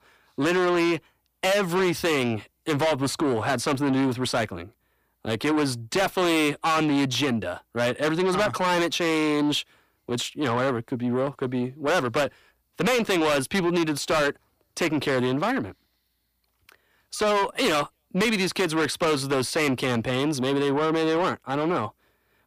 Literally everything involved with school had something to do with recycling. Like it was definitely on the agenda, right? Everything was about uh. climate change, which, you know, whatever, it could be real, could be whatever. But the main thing was people needed to start taking care of the environment. So, you know, maybe these kids were exposed to those same campaigns. Maybe they were, maybe they weren't. I don't know.